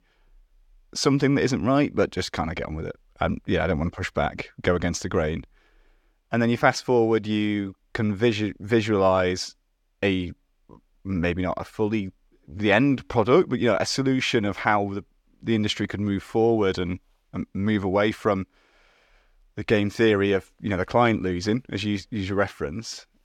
something that isn't right, but just kind of get on with it. Um, yeah, I don't want to push back, go against the grain. And then you fast forward you can visu- visualise a maybe not a fully the end product, but you know, a solution of how the, the industry could move forward and, and move away from the game theory of, you know, the client losing, as you use your reference.